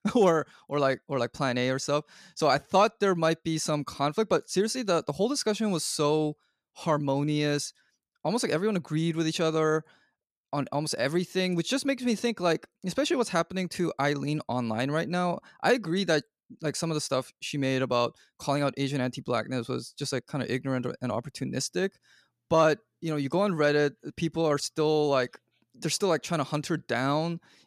or or like or like plan A or so so I thought there might be some conflict but seriously the the whole discussion was so harmonious almost like everyone agreed with each other on almost everything which just makes me think like especially what's happening to Eileen online right now I agree that like some of the stuff she made about calling out Asian anti-blackness was just like kind of ignorant and opportunistic. But you know, you go on Reddit. People are still like, they're still like trying to hunt her down.